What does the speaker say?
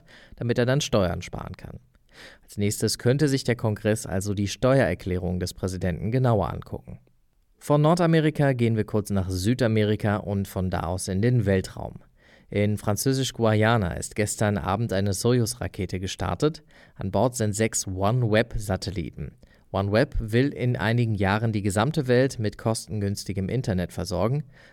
damit er dann Steuern sparen kann. Als nächstes könnte sich der Kongress also die Steuererklärung des Präsidenten genauer angucken. Von Nordamerika gehen wir kurz nach Südamerika und von da aus in den Weltraum. In Französisch-Guayana ist gestern Abend eine Soyuz-Rakete gestartet. An Bord sind sechs OneWeb-Satelliten. OneWeb will in einigen Jahren die gesamte Welt mit kostengünstigem Internet versorgen.